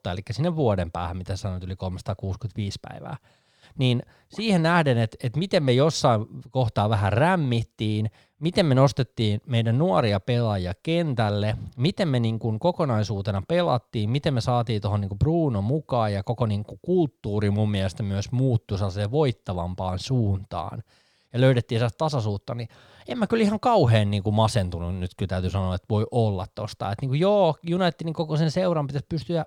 eli sinne vuoden päähän, mitä sanoit, yli 365 päivää, niin siihen nähden, että, että miten me jossain kohtaa vähän rämmittiin, miten me nostettiin meidän nuoria pelaajia kentälle, miten me niin kuin kokonaisuutena pelattiin, miten me saatiin tuohon niin Bruno mukaan ja koko niin kuin kulttuuri mun mielestä myös muuttui sellaiseen voittavampaan suuntaan ja löydettiin semmoista tasaisuutta, niin en mä kyllä ihan kauheen niin masentunut, nyt kyllä täytyy sanoa, että voi olla tosta. Että niin joo, niin koko sen seuran pitäisi pystyä